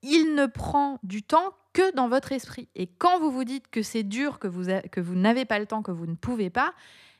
il ne prend du temps que dans votre esprit. Et quand vous vous dites que c'est dur, que vous, a, que vous n'avez pas le temps, que vous ne pouvez pas,